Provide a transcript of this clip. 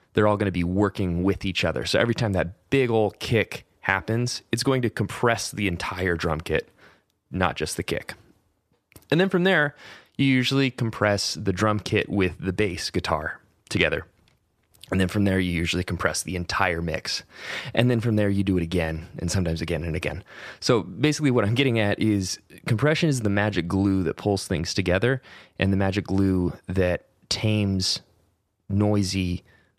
they're all going to be working with each other. So every time that big old kick happens, it's going to compress the entire drum kit, not just the kick. And then from there, you usually compress the drum kit with the bass guitar together. And then from there, you usually compress the entire mix. And then from there, you do it again and sometimes again and again. So basically, what I'm getting at is compression is the magic glue that pulls things together and the magic glue that tames noisy